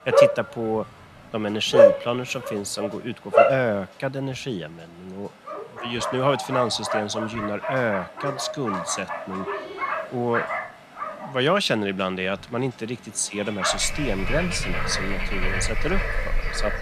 Jag tittar på de energiplaner som finns som utgår från ökad energianvändning. Och just nu har vi ett finanssystem som gynnar ökad skuldsättning. Och vad jag känner ibland är att man inte riktigt ser de här systemgränserna som naturen sätter upp för oss,